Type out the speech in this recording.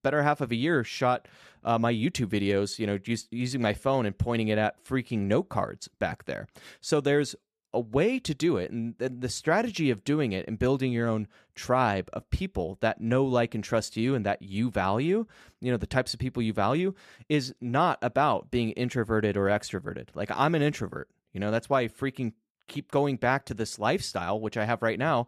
better half of a year, shot uh, my YouTube videos, you know, just using my phone and pointing it at freaking note cards back there. So there's, a way to do it. And the strategy of doing it and building your own tribe of people that know, like, and trust you and that you value, you know, the types of people you value is not about being introverted or extroverted. Like, I'm an introvert, you know, that's why I freaking keep going back to this lifestyle, which I have right now,